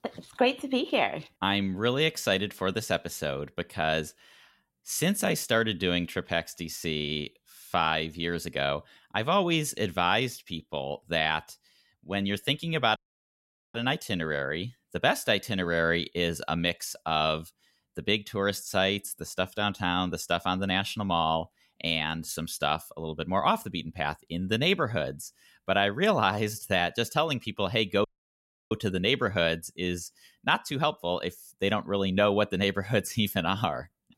It's great to be here. I'm really excited for this episode because since I started doing tripex DC 5 years ago, I've always advised people that when you're thinking about an itinerary, the best itinerary is a mix of the big tourist sites, the stuff downtown, the stuff on the National Mall, and some stuff a little bit more off the beaten path in the neighborhoods. But I realized that just telling people, "Hey, go to the neighborhoods," is not too helpful if they don't really know what the neighborhoods even are.